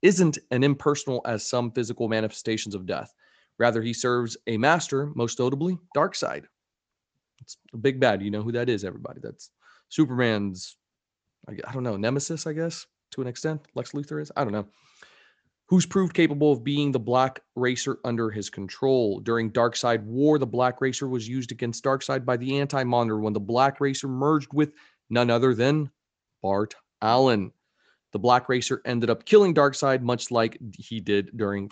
isn't an impersonal as some physical manifestations of death rather he serves a master most notably dark side it's a big bad you know who that is everybody that's Superman's I don't know, Nemesis I guess to an extent Lex Luthor is. I don't know. Who's proved capable of being the Black Racer under his control during Darkseid War the Black Racer was used against Darkseid by the Anti-Monitor when the Black Racer merged with none other than Bart Allen. The Black Racer ended up killing Darkseid much like he did during